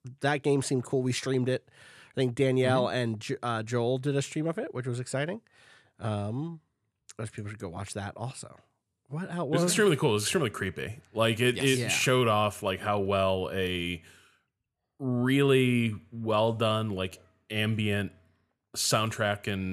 that game seemed cool we streamed it i think danielle mm-hmm. and uh, joel did a stream of it which was exciting um, those people should go watch that also. What? Outland? It was extremely cool. It's was extremely creepy. Like it, yes. it yeah. showed off like how well a really well done, like ambient soundtrack and,